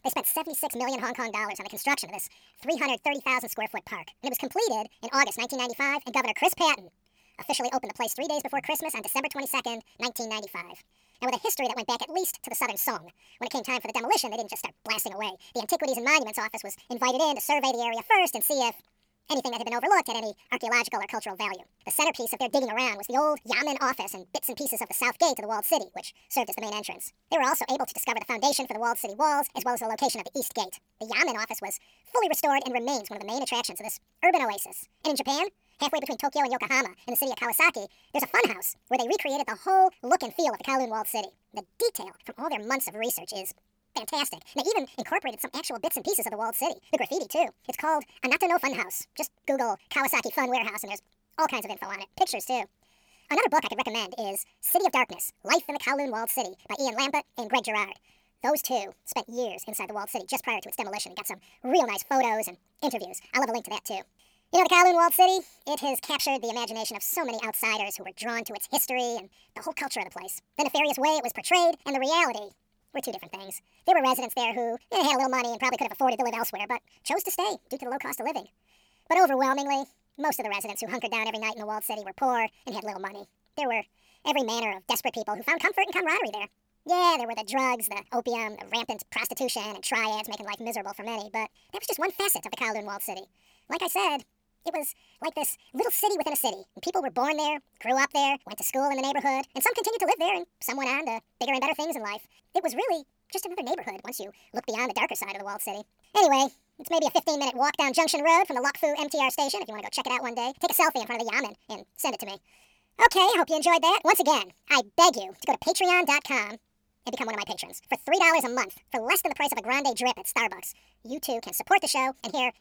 They spent 76 million Hong Kong dollars on the construction of this 330,000 square foot park. And it was completed in August 1995, and Governor Chris Patton Officially opened the place three days before Christmas on December 22nd, 1995. Now, with a history that went back at least to the Southern Song, when it came time for the demolition, they didn't just start blasting away. The Antiquities and Monuments Office was invited in to survey the area first and see if anything that had been overlooked had any archaeological or cultural value. The centerpiece of their digging around was the old Yamen office and bits and pieces of the south gate of the walled city, which served as the main entrance. They were also able to discover the foundation for the walled city walls as well as the location of the east gate. The Yamen office was fully restored and remains one of the main attractions of this urban oasis. And in Japan, halfway between Tokyo and Yokohama in the city of Kawasaki, there's a fun house where they recreated the whole look and feel of the kowloon walled city the detail from all their months of research is fantastic and they even incorporated some actual bits and pieces of the walled city the graffiti too it's called anata no fun house just google kawasaki fun warehouse and there's all kinds of info on it pictures too another book i could recommend is city of darkness life in the kowloon walled city by ian lampett and greg gerard those two spent years inside the walled city just prior to its demolition and got some real nice photos and interviews i'll have a link to that too you know the kowloon walled city it has captured the imagination of so many outsiders who were drawn to its history and the whole culture of the place the nefarious way it was portrayed and the reality were two different things. There were residents there who eh, had a little money and probably could have afforded to live elsewhere, but chose to stay due to the low cost of living. But overwhelmingly, most of the residents who hunkered down every night in the walled city were poor and had little money. There were every manner of desperate people who found comfort and camaraderie there. Yeah, there were the drugs, the opium, the rampant prostitution, and triads making life miserable for many, but that was just one facet of the Kowloon Walled City. Like I said, it was like this little city within a city. And people were born there, grew up there, went to school in the neighborhood, and some continued to live there, and some went on to bigger and better things in life. It was really just another neighborhood once you look beyond the darker side of the walled city. anyway, it's maybe a 15 minute walk down junction road from the lokfu mtr station if you want to go check it out one day. take a selfie in front of the yamen and send it to me. okay, i hope you enjoyed that. once again, i beg you to go to patreon.com and become one of my patrons. for $3 a month, for less than the price of a grande drip at Starbucks. You too can support the show and hear